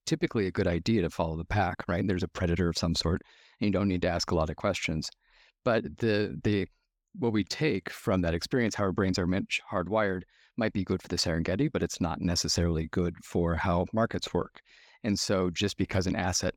typically a good idea to follow the pack. Right? And there's a predator of some sort, and you don't need to ask a lot of questions. But the the what we take from that experience, how our brains are hardwired, might be good for the Serengeti, but it's not necessarily good for how markets work. And so, just because an asset